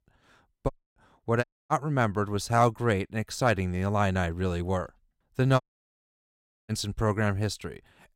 But what not remembered was how great and exciting the Illini really were the numbers wins in program history